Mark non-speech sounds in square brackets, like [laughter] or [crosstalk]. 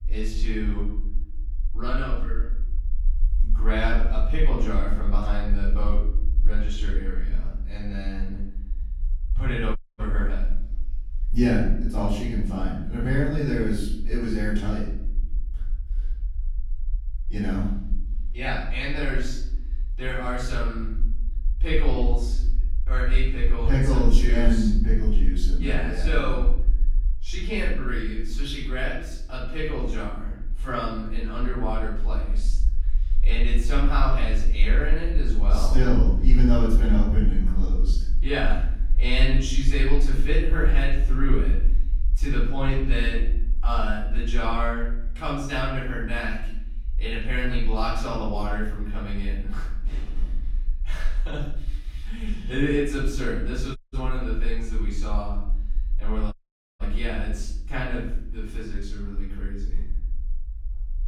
is to run over, grab a pickle jar from behind the boat register area, and then put it over her head. Yeah, it's all she can find. And apparently, there is it was airtight. [laughs] you know. Yeah, and there's there are some pickles or a pickle pickles and some juice. And pickle juice and yeah, yeah so she can't breathe so she grabs a pickle jar from an underwater place and it somehow has air in it as well still even though it's been opened and closed yeah and she's able to fit her head through it to the point that uh, the jar comes down to her neck it apparently blocks all the water from coming in [laughs] it, it's absurd this was one of the things that we saw and we're like yeah it's kind of the physics are really crazy